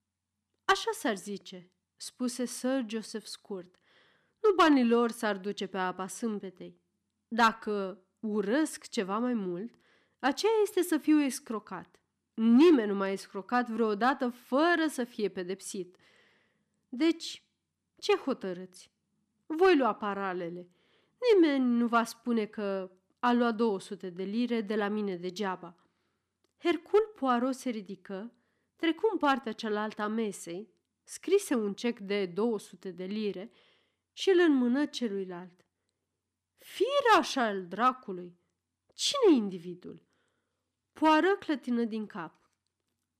Așa s-ar zice, spuse Sir Joseph scurt. Nu banii lor s-ar duce pe apa sâmbetei. Dacă urăsc ceva mai mult, aceea este să fiu escrocat. Nimeni nu mai escrocat vreodată fără să fie pedepsit. Deci, ce hotărâți? Voi lua paralele. Nimeni nu va spune că a luat 200 de lire de la mine degeaba. Hercul Poirot se ridică, trecu în partea cealaltă a mesei, scrise un cec de 200 de lire și îl înmână celuilalt. Fir așa al dracului! cine individul? Poară clătină din cap.